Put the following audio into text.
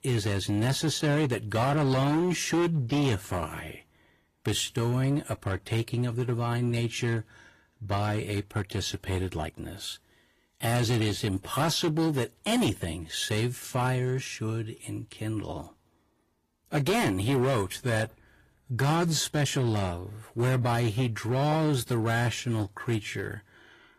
is as necessary that God alone should deify, bestowing a partaking of the divine nature by a participated likeness, as it is impossible that anything save fire should enkindle. Again, he wrote that God's special love, whereby he draws the rational creature